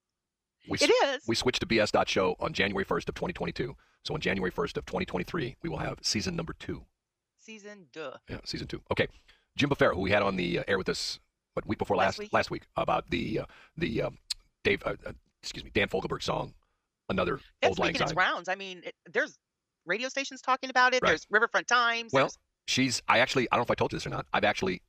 It s- is. We switched to BS.show on January 1st of 2022. So on January 1st of 2023, we will have season number 2. Season 2. Yeah, season 2. Okay. Jim Bafaro who we had on the air with us what week before last last week, last week about the uh, the um, dave, uh, uh, excuse me, dan fogelberg's song, another Ed, old line. it's rounds. i mean, it, there's radio stations talking about it. Right. there's riverfront times. well, there's- she's, i actually, i don't know if i told you this or not, i've actually